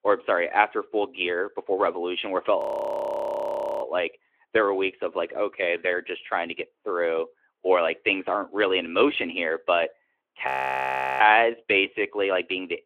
or I'm sorry, after Full Gear before Revolution, where it felt like there were weeks of like, okay, they're just trying to get through, or like things aren't really in motion here. But Taz basically like being the